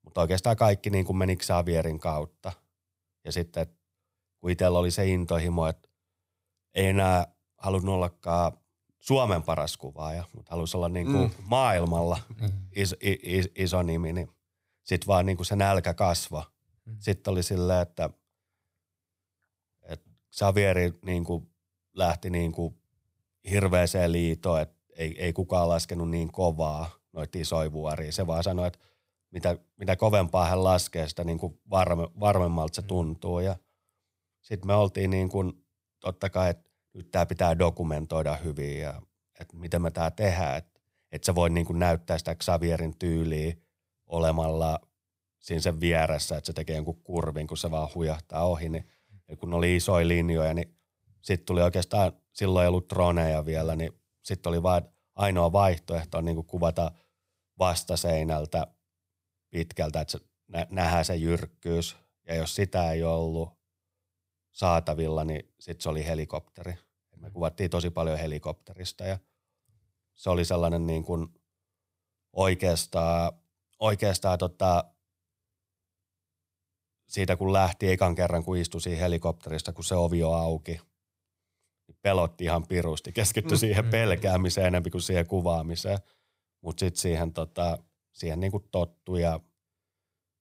mutta oikeastaan kaikki niin meni Xavierin kautta. Ja sitten kun itsellä oli se intohimo, että ei enää halunnut ollakaan Suomen paras kuvaaja, mutta halusi olla niinku mm. maailmalla iso, iso, nimi, niin sitten vaan niinku se nälkä kasva. Mm. Sitten oli sillä, että, että Savieri niinku lähti niin hirveäseen liitoon, että ei, ei kukaan laskenut niin kovaa noita isoja vuoria. Se vaan sanoi, että mitä, mitä kovempaa hän laskee, sitä niinku varme, varmemmalta se tuntuu. ja Sitten me oltiin niin totta kai, että nyt tämä pitää dokumentoida hyvin, ja, että miten me tämä tehdään, että, että se voi niin kuin näyttää sitä Xavierin tyyliin olemalla siinä sen vieressä, että se tekee jonkun kurvin, kun se vaan huijahtaa ohi. Niin, kun oli isoja linjoja, niin sitten tuli oikeastaan silloin ei ollut troneja vielä, niin sitten oli vaan ainoa vaihtoehto että on niin kuin kuvata vastaseinältä pitkältä, että nähdään se nä- nähdä sen jyrkkyys, ja jos sitä ei ollut saatavilla, niin sit se oli helikopteri. Me kuvattiin tosi paljon helikopterista ja se oli sellainen niin kuin oikeastaan, oikeastaan tota siitä kun lähti ekan kerran, kun istui helikopterista, kun se ovi oli auki, niin pelotti ihan pirusti, keskittyi siihen pelkäämiseen enemmän kuin siihen kuvaamiseen, mutta sitten siihen, tota, siihen niin tottui